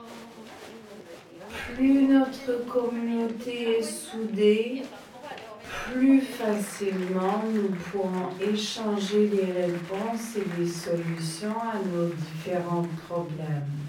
Plus notre communauté est soudée, plus facilement nous pourrons échanger les réponses et les solutions à nos différents problèmes.